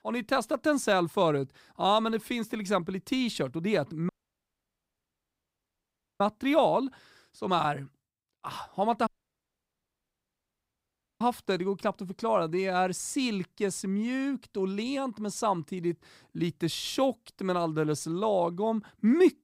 Har ni testat Tencel förut? Ja, men det finns till exempel i t-shirt och det är ett material som är Ah, har man inte haft det, det går knappt att förklara. Det är silkesmjukt och lent men samtidigt lite tjockt men alldeles lagom.